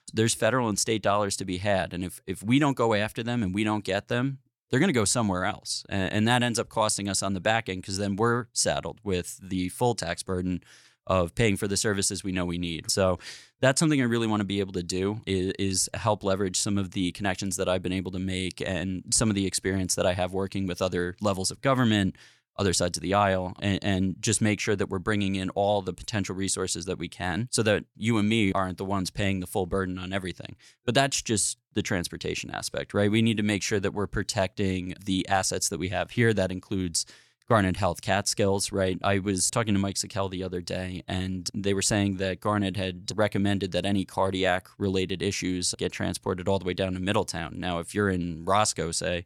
There's federal and state dollars to be had. And if, if we don't go after them and we don't get them, they're going to go somewhere else. And that ends up costing us on the back end because then we're saddled with the full tax burden of paying for the services we know we need. So that's something I really want to be able to do is, is help leverage some of the connections that I've been able to make and some of the experience that I have working with other levels of government. Other sides of the aisle, and, and just make sure that we're bringing in all the potential resources that we can so that you and me aren't the ones paying the full burden on everything. But that's just the transportation aspect, right? We need to make sure that we're protecting the assets that we have here. That includes garnet health cat skills right i was talking to mike sakel the other day and they were saying that garnet had recommended that any cardiac related issues get transported all the way down to middletown now if you're in roscoe say